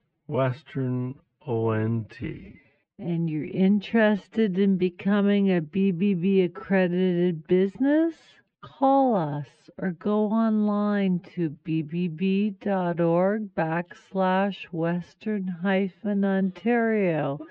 Western O N T. And you're interested in becoming a BBB accredited business? Call us or go online to BBB.org backslash Western Ontario,